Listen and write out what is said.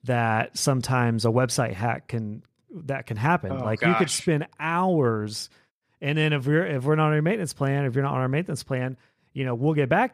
that sometimes a website hack can that can happen oh, like gosh. you could spend hours and then if we're if we're not on our maintenance plan, if you're not on our maintenance plan, you know we'll get back